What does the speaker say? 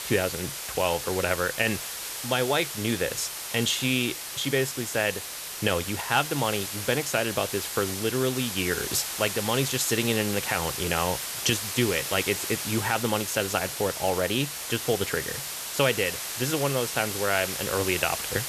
2012 or whatever. And my wife knew this. And she she basically said, No, you have the money. You've been excited about this for literally years. Like the money's just sitting in an account, you know? Just do it. Like it's it you have the money set aside for it already. Just pull the trigger. So I did. This is one of those times where I'm an early adopter.